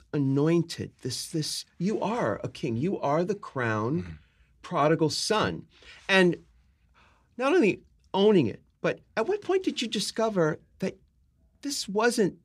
anointed, this this you are a king. You are the crown mm. prodigal son. And not only owning it, but at what point did you discover that this wasn't